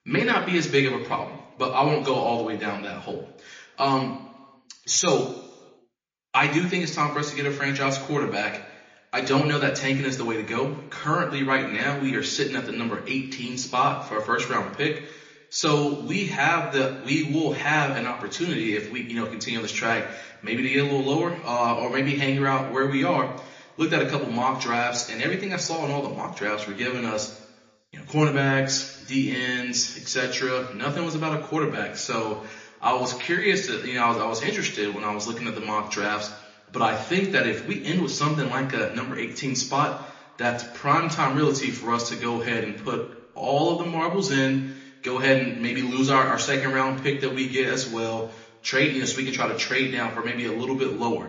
may not be as big of a problem. But I won't go all the way down that hole. Um, so I do think it's time for us to get a franchise quarterback. I don't know that tanking is the way to go. Currently, right now, we are sitting at the number 18 spot for a first round pick. So we have the we will have an opportunity if we you know continue on this track, maybe to get a little lower, uh, or maybe hang out where we are. Looked at a couple mock drafts, and everything I saw in all the mock drafts were giving us you know cornerbacks, DNs, etc. Nothing was about a quarterback. So I was curious to you know, I was I was interested when I was looking at the mock drafts but i think that if we end with something like a number 18 spot that's prime time realty for us to go ahead and put all of the marbles in go ahead and maybe lose our, our second round pick that we get as well trade you know so we can try to trade down for maybe a little bit lower